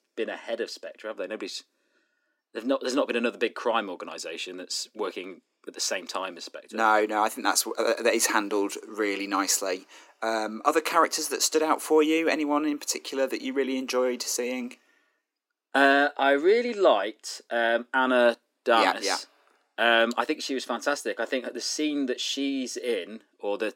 been ahead of Spectre, have they? Nobody's. They've not, there's not been another big crime organisation that's working at the same time as Spectre. No, no, I think that's uh, that is handled really nicely. Um, other characters that stood out for you, anyone in particular that you really enjoyed seeing? Uh, I really liked um, Anna Danis. Yeah, yeah. Um I think she was fantastic. I think the scene that she's in, or the